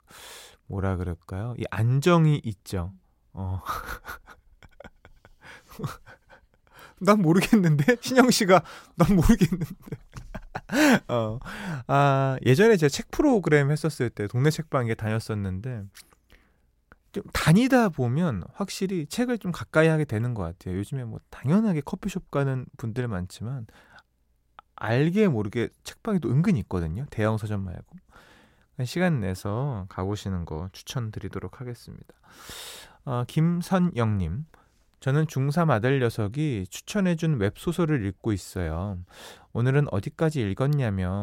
뭐라 그럴까요? 이 안정이 있죠. 어. 난 모르겠는데 신영 씨가 난 모르겠는데 어아 예전에 제가 책 프로그램 했었을 때 동네 책방에 다녔었는데 좀 다니다 보면 확실히 책을 좀 가까이 하게 되는 것 같아요 요즘에 뭐 당연하게 커피숍 가는 분들 많지만 알게 모르게 책방이 도 은근 히 있거든요 대형 서점 말고 시간 내서 가보시는 거 추천드리도록 하겠습니다 어, 김선영님 저는 중3 아들 녀석이 추천해준 웹소설을 읽고 있어요. 오늘은 어디까지 읽었냐며,